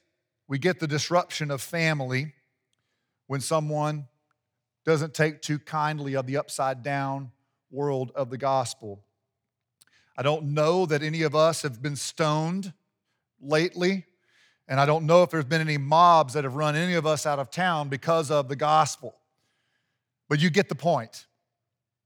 we get the disruption of family when someone doesn't take too kindly of the upside down world of the gospel. I don't know that any of us have been stoned lately, and I don't know if there's been any mobs that have run any of us out of town because of the gospel. But you get the point.